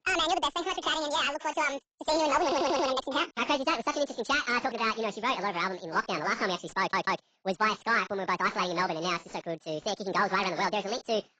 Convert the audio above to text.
Oh man, you're the best. Thanks so much for chatting. And yeah, I look forward to, um, to seeing you in Melbourne when I'm next in town. How crazy is that? It was such an interesting chat, uh, talking about, you know, she wrote a lot of her album in lockdown. The last time we actually spoke, was via Skype when we were both isolating in Melbourne. And now it's just so good to see her kicking goals right around the world. There is a link to